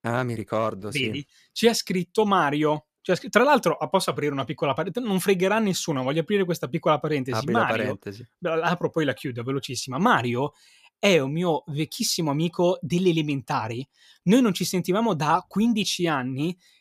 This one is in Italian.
Ah, mi ricordo, Vedi? sì. Ci ha scritto Mario. Scritto... Tra l'altro, posso aprire una piccola parentesi? Non fregherà nessuno, voglio aprire questa piccola parentesi. Aprile Mario, apri la parentesi. La apro poi la chiudo velocissima. Mario è un mio vecchissimo amico delle elementari. Noi non ci sentivamo da 15 anni.